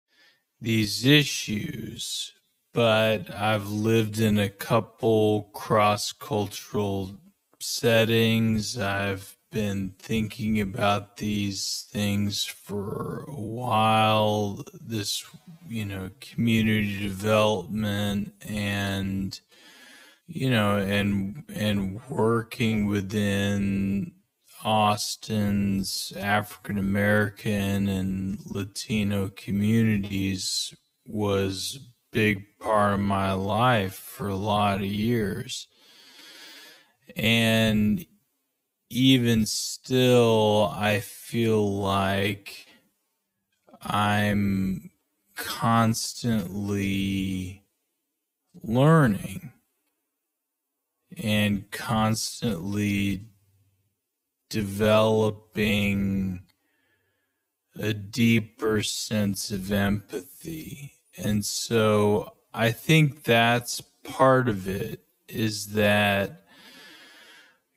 these issues, but I've lived in a couple cross cultural settings. I've been thinking about these things for a while. This, you know, community development and, you know, and, and working within Austin's African American and Latino communities was a big part of my life for a lot of years. And even still, I feel like I'm constantly learning. And constantly developing a deeper sense of empathy, and so I think that's part of it. Is that